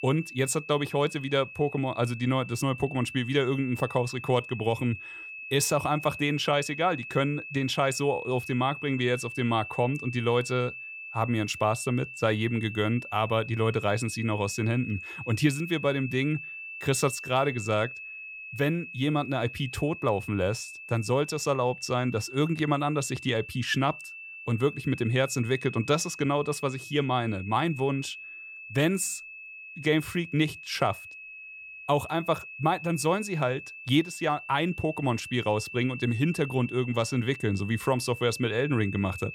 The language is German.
Und jetzt hat, glaube ich, heute wieder Pokémon, also die neue, das neue Pokémon-Spiel wieder irgendeinen Verkaufsrekord gebrochen, ist auch einfach denen scheiß egal. Die können den Scheiß so auf den Markt bringen, wie er jetzt auf den Markt kommt. Und die Leute haben ihren Spaß damit, sei jedem gegönnt, aber die Leute reißen es noch aus den Händen. Und hier sind wir bei dem Ding. Chris hat es gerade gesagt, wenn jemand eine IP totlaufen lässt, dann sollte es erlaubt sein, dass irgendjemand anders sich die IP schnappt und wirklich mit dem Herz entwickelt. Und das ist genau das, was ich hier meine. Mein Wunsch, wenn es Game Freak nicht schafft, auch einfach, dann sollen sie halt jedes Jahr ein Pokémon-Spiel rausbringen und im Hintergrund irgendwas entwickeln, so wie From Software es mit Elden Ring gemacht hat.